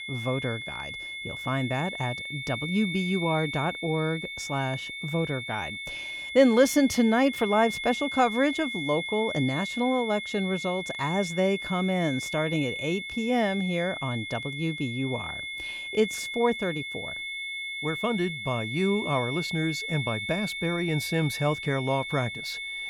voter guide you'll find that at wbur.org slash voter guide then listen tonight for live special coverage of local and national election results as they come in starting at 8 p.m here on wbur it's 4.34 we're funded by you, our listeners, and by Bass Berry and Sims Healthcare Law Practice,